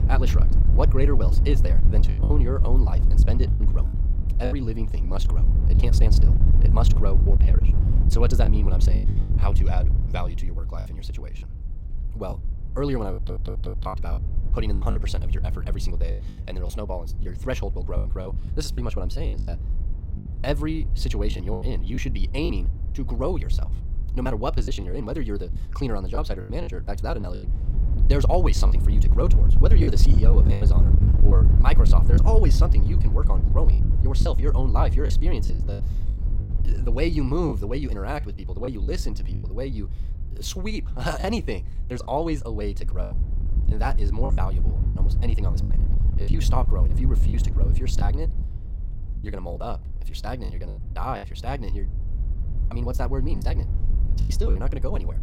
atlas shrugged what greater wealth is there than to own your own life and spend it on growing every living thing must grow it can't stand still it must grow or perish. So what does that mean when i'm saying how to add value to your work life and your situation? Well, earlier when i talked about putting in the 100% of your effort every single day and then it'll snowball and your threshold will grow and grow. This is pretty much what i'm saying is that every situation you're in, you should be aiming to grow yourself. No matter what position you're in, whether you're the cleaner on the job site or the manager, back to that analogy, there's always something for you to grow towards. Whether you're the CEO of Amazon or, or Microsoft, there's always something you can work on growing yourself, your own life, your experiences, the, the way you move, the way you interact with people, the way you listen to people, the way you sweep anything. There's always a way to grow and that is more valuable than almost anything on this planet if you stop growing if you refuse to grow if you're stagnant you're going to mold up if you're stagnant you're going to die if you're stagnant you're i mean what's that word mean stagnant to be still you're not going to go anywhere